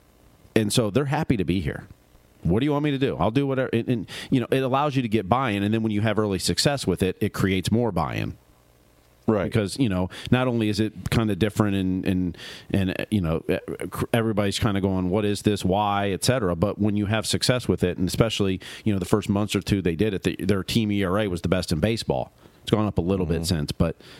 and so they're happy to be here. What do you want me to do? I'll do whatever, and, and you know, it allows you to get buy-in, and then when you have early success with it, it creates more buy-in, right? Because you know, not only is it kind of different, and and and you know, everybody's kind of going, "What is this? Why?" et cetera. But when you have success with it, and especially you know, the first months or two, they did it. The, their team ERA was the best in baseball. It's gone up a little mm-hmm. bit since, but